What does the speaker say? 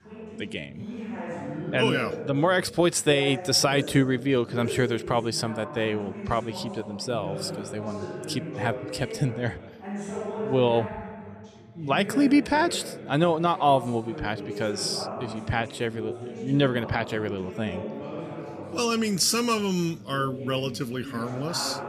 the game. And oh yeah. The more exploits they decide to reveal, because I'm sure there's probably some that they will probably keep to themselves because they want to keep have them kept in there, will likely be patched. I know not all of them will be patched because if you patch every little you're never gonna patch every little thing. Well, I mean some of them are relatively harmless.